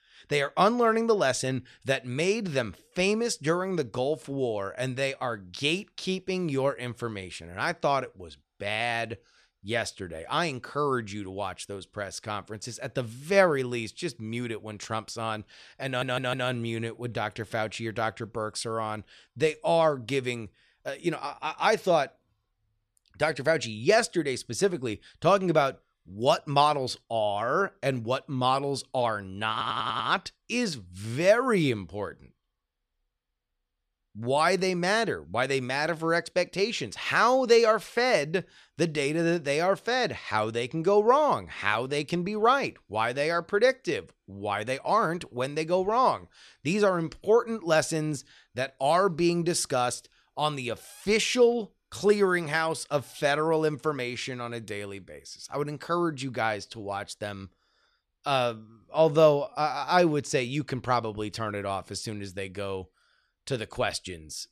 they are unlearning the lesson that made them famous during the gulf war and they are gatekeeping your information and i thought it was bad Yesterday, I encourage you to watch those press conferences. At the very least, just mute it when Trump's on and unmute it when Dr. Fauci or Dr. Burks are on. They are giving, uh, you know, I I thought Dr. Fauci yesterday specifically talking about what models are and what models are not is very important. Why they matter, why they matter for expectations, how they are fed the data that they are fed, how they can go wrong, how they can be right, why they are predictive, why they aren't when they go wrong. These are important lessons that are being discussed on the official clearinghouse of federal information on a daily basis. I would encourage you guys to watch them, uh, although I-, I would say you can probably turn it off as soon as they go to the questions.